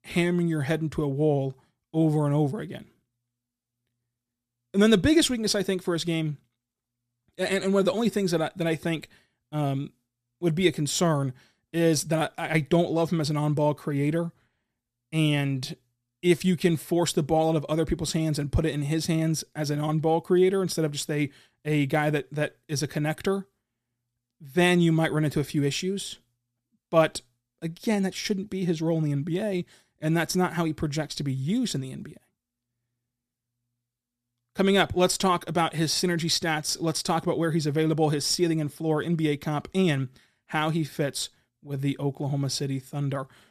hammering your head into a wall over and over again. And then the biggest weakness I think for his game, and one of the only things that I, that I think um, would be a concern is that I don't love him as an on ball creator. And if you can force the ball out of other people's hands and put it in his hands as an on ball creator instead of just a a guy that that is a connector. Then you might run into a few issues. But again, that shouldn't be his role in the NBA. And that's not how he projects to be used in the NBA. Coming up, let's talk about his synergy stats. Let's talk about where he's available, his ceiling and floor, NBA comp, and how he fits with the Oklahoma City Thunder.